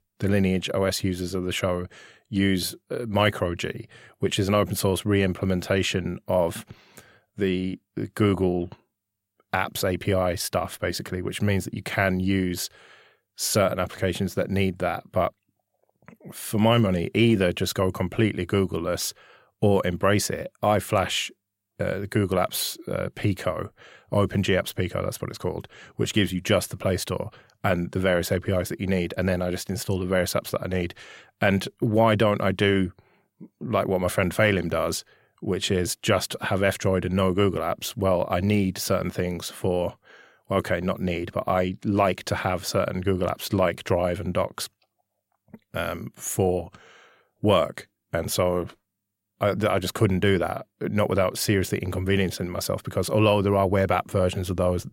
the lineage os users of the show use uh, microg, which is an open source reimplementation of the, the google apps api stuff, basically, which means that you can use certain applications that need that but for my money either just go completely google googleless or embrace it i flash uh, the google apps uh, pico open g apps pico that's what it's called which gives you just the play store and the various apis that you need and then i just install the various apps that i need and why don't i do like what my friend Phelim does which is just have f droid and no google apps well i need certain things for Okay, not need, but I like to have certain Google apps like Drive and Docs um, for work. And so I, I just couldn't do that, not without seriously inconveniencing myself, because although there are web app versions of those